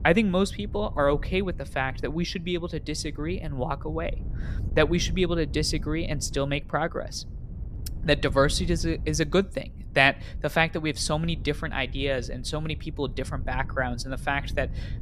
I think most people are okay with the fact that we should be able to disagree and walk away, that we should be able to disagree and still make progress. That diversity is a, is a good thing, that the fact that we have so many different ideas and so many people with different backgrounds, and the fact that